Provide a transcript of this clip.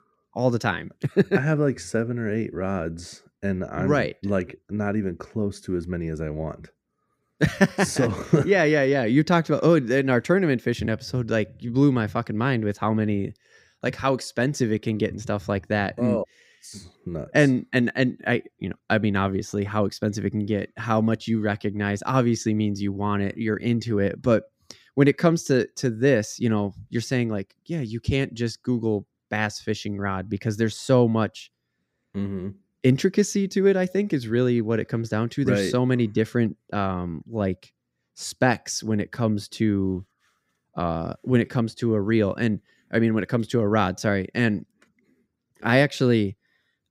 all the time. I have like seven or eight rods, and I'm right, like not even close to as many as I want. so yeah, yeah, yeah. You talked about oh in our tournament fishing episode, like you blew my fucking mind with how many, like how expensive it can get and stuff like that. And, oh. And, and, and I, you know, I mean, obviously, how expensive it can get, how much you recognize obviously means you want it, you're into it. But when it comes to, to this, you know, you're saying like, yeah, you can't just Google bass fishing rod because there's so much mm-hmm. intricacy to it, I think, is really what it comes down to. There's right. so many different, um, like specs when it comes to, uh, when it comes to a reel. And I mean, when it comes to a rod, sorry. And I actually,